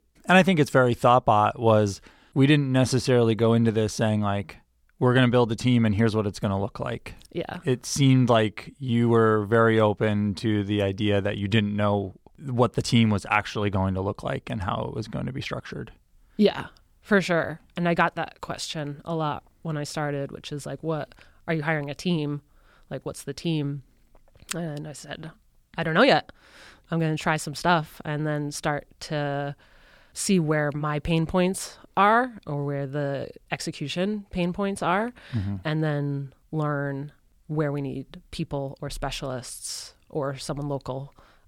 and I think it's very thought bot was we didn't necessarily go into this saying like, we're going to build a team, and here's what it's going to look like." yeah, it seemed like you were very open to the idea that you didn't know what the team was actually going to look like and how it was going to be structured. yeah, for sure, and I got that question a lot. When I started, which is like, what are you hiring a team? Like, what's the team? And I said, I don't know yet. I'm going to try some stuff and then start to see where my pain points are or where the execution pain points are, mm-hmm. and then learn where we need people or specialists or someone local